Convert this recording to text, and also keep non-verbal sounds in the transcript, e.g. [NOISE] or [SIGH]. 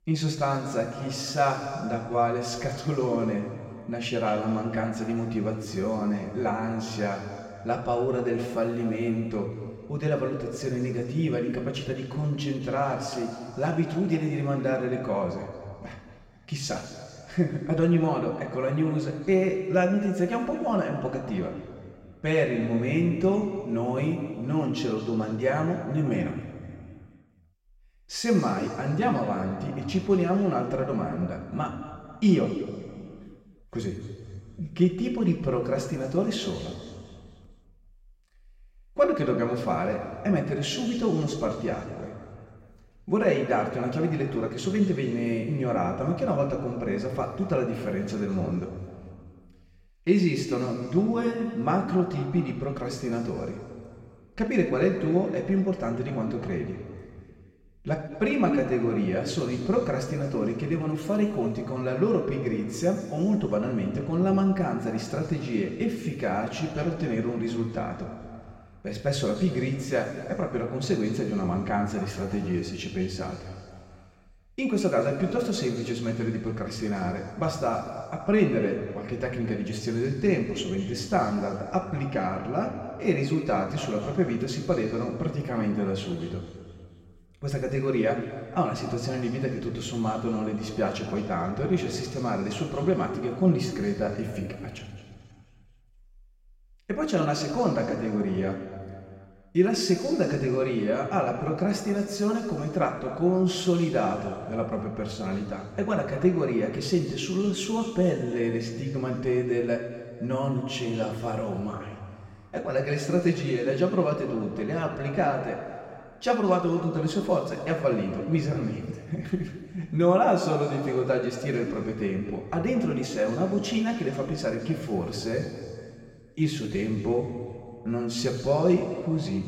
In sostanza, chissà da quale scatolone nascerà la mancanza di motivazione, l'ansia, la paura del fallimento o della valutazione negativa, l'incapacità di concentrarsi, l'abitudine di rimandare le cose. Eh, chissà. [RIDE] Ad ogni modo, ecco la news e la notizia che è un po' buona e un po' cattiva. Per il momento noi non ce lo domandiamo nemmeno. Semmai andiamo avanti e ci poniamo un'altra domanda. Ma io, così, che tipo di procrastinatori sono? Quello che dobbiamo fare è mettere subito uno spartiacque. Vorrei darti una chiave di lettura che sovente viene ignorata, ma che una volta compresa fa tutta la differenza del mondo. Esistono due macro tipi di procrastinatori. Capire qual è il tuo è più importante di quanto credi. La prima categoria sono i procrastinatori che devono fare i conti con la loro pigrizia o molto banalmente con la mancanza di strategie efficaci per ottenere un risultato. Beh, spesso la pigrizia è proprio la conseguenza di una mancanza di strategie, se ci pensate. In questo caso è piuttosto semplice smettere di procrastinare. Basta apprendere qualche tecnica di gestione del tempo, sovente standard, applicarla e i risultati sulla propria vita si palesano praticamente da subito. Questa categoria ha una situazione di vita che tutto sommato non le dispiace poi tanto e riesce a sistemare le sue problematiche con discreta efficacia. E poi c'è una seconda categoria. E la seconda categoria ha la procrastinazione come tratto consolidato della propria personalità. È quella categoria che sente sulla sua pelle le stigmate del non ce la farò mai. È quella che le strategie le ha già provate tutte, le ha applicate. Ci ha provato con tutte le sue forze e ha fallito, miseramente. [RIDE] non ha solo difficoltà a gestire il proprio tempo. Ha dentro di sé una vocina che le fa pensare che forse il suo tempo. Non sia poi così